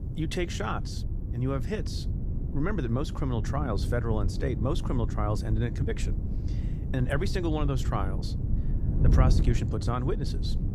you take shots and you have hits remember that most criminal trials federal and state most criminal trials end in a conviction and every single one of those trials the prosecution puts on witnesses